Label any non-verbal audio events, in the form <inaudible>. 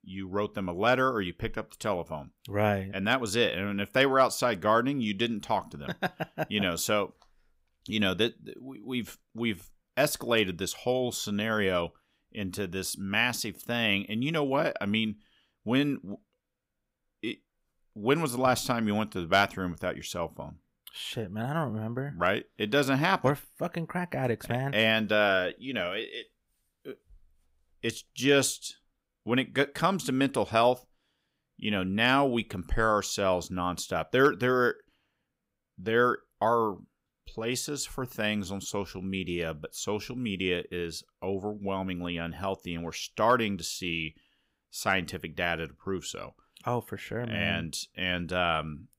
you wrote them a letter or you picked up the telephone. Right. And that was it. And if they were outside gardening, you didn't talk to them. <laughs> you know, so you know that, that we've we've escalated this whole scenario into this massive thing. And you know what? I mean, when it, when was the last time you went to the bathroom without your cell phone? shit man i don't remember right it doesn't happen we're fucking crack addicts man and uh you know it, it it's just when it g- comes to mental health you know now we compare ourselves nonstop there, there there are places for things on social media but social media is overwhelmingly unhealthy and we're starting to see scientific data to prove so Oh, for sure, man, and and um,